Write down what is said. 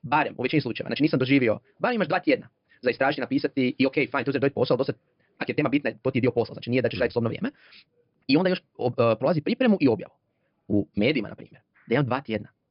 barem, u većini slučajeva, znači nisam doživio, barem imaš dva tjedna za istražiti, napisati i ok, fajn, uzeti dojeti posao, ali dosta ako je tema bitna, to ti je dio posla, znači nije da ćeš mm. raditi slobno vrijeme. I onda još ob, uh, prolazi pripremu i objavu. U medijima, na primjer, da imam dva tjedna